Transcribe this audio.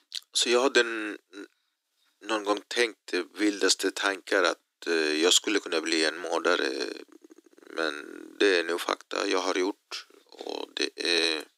Så Jag hade en, någon gång tänkt, vildaste tankar, att eh, jag skulle kunna bli en mördare. Men det är nu fakta jag har gjort och det